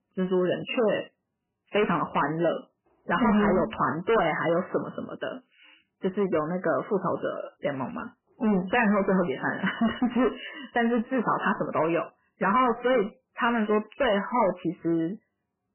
蜘蛛人却非常的欢乐，然后还有团队、嗯，还有什么什么的，就是有那个复仇者联盟嘛。嗯，虽然说最后解散了，但是但是至少他什么都有。然后所以他们说最后其实